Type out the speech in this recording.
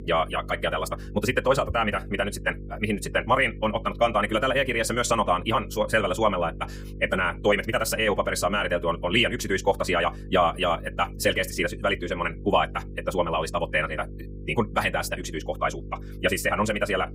ja, ja kaikkea tällaista. Mutta sitten toisaalta tämä, mitä, mitä nyt sitten, äh, mihin nyt sitten Marin on ottanut kantaa, niin kyllä tällä e-kirjassa myös sanotaan ihan su- selvällä Suomella, että, että nämä toimet, mitä tässä EU-paperissa on määritelty, on, on liian yksityiskohtaisia. Ja, ja, ja että selkeästi siitä välittyy sellainen kuva, että, että Suomella olisi tavoitteena niitä niin kuin vähentää sitä yksityiskohtaisuutta. Ja siis sehän on se, mitä siellä